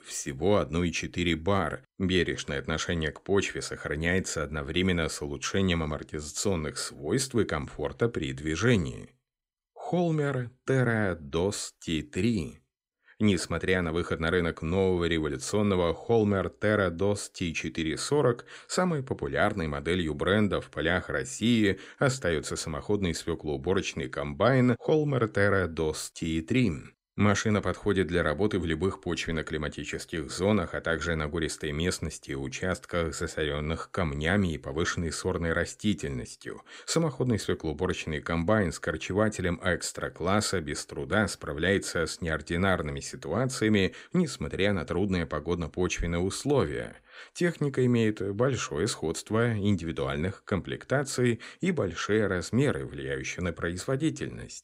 всего 1,4 бар. Бережное отношение к почве сохраняется одновременно с улучшением амортизационных свойств и комфорта при движении. Холмер Terra DOS T3 несмотря на выход на рынок нового революционного Холмер Terra DOS T440, самой популярной моделью бренда в полях России остается самоходный свеклоуборочный комбайн Холмер Terra DOS T3. Машина подходит для работы в любых почвенно-климатических зонах, а также на гористой местности, участках, засоренных камнями и повышенной сорной растительностью. Самоходный свеклоуборочный комбайн с корчевателем экстра-класса без труда справляется с неординарными ситуациями, несмотря на трудные погодно-почвенные условия. Техника имеет большое сходство индивидуальных комплектаций и большие размеры, влияющие на